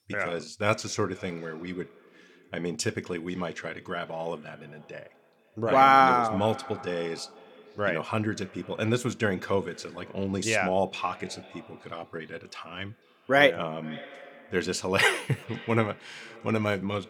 because yeah. that's the sort of thing where we would, I mean, typically we might try to grab all of that in a day. Right. Wow. There was multiple days. Right. You know, hundreds of people, and this was during COVID, so like only yeah. small pockets of people could operate at a time. Right. But, um, there's this hilarious one of my one of my